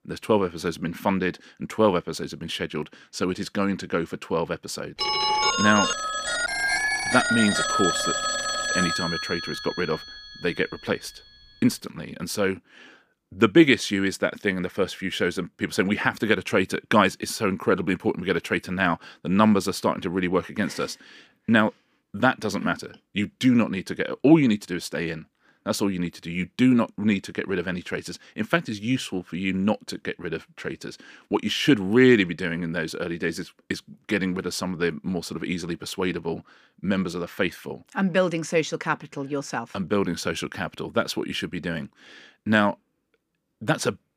there's 12 episodes have been funded and 12 episodes have been scheduled so it is going to go for 12 episodes now that means of course that anytime a traitor is got rid of they get replaced instantly and so the big issue is that thing in the first few shows and people saying we have to get a traitor guys it's so incredibly important we get a traitor now the numbers are starting to really work against us now that doesn't matter you do not need to get it. all you need to do is stay in that's all you need to do you do not need to get rid of any traitors in fact it's useful for you not to get rid of traitors what you should really be doing in those early days is, is getting rid of some of the more sort of easily persuadable members of the faithful and building social capital yourself and building social capital that's what you should be doing now that's a